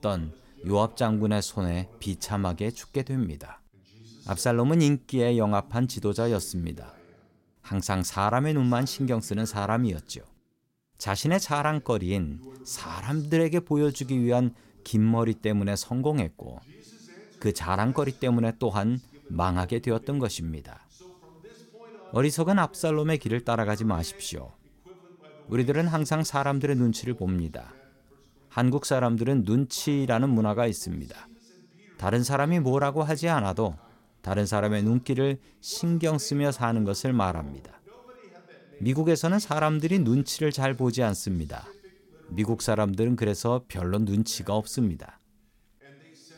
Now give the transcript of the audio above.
요압 장군의 손에 비참하게 죽게 됩니다. 압살롬은 인기에 영합한 지도자였습니다. 항상 사람의 눈만 신경 쓰는 사람이었죠. 자신의 자랑거리인 사람들에게 보여주기 위한 긴 머리 때문에 성공했고, 그 자랑거리 때문에 또한 망하게 되었던 것입니다. 어리석은 압살롬의 길을 따라가지 마십시오. 우리들은 항상 사람들의 눈치를 봅니다. 한국 사람들은 눈치라는 문화가 있습니다. 다른 사람이 뭐라고 하지 않아도 다른 사람의 눈길을 신경쓰며 사는 것을 말합니다. 미국에서는 사람들이 눈치를 잘 보지 않습니다. 미국 사람들은 그래서 별로 눈치가 없습니다.